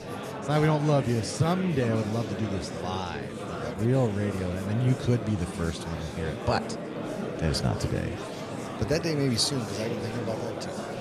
it's not that we don't love you. Someday I would love to do this live, like That'd a real be. radio, and then you could be the first one to hear it, but that is not today. But that day may be soon, because I've been thinking about that, too.